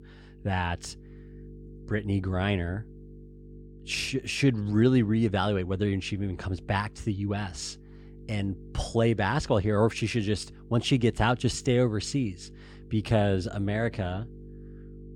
that Britney Greiner. Should really reevaluate whether she even comes back to the US and play basketball here, or if she should just, once she gets out, just stay overseas because America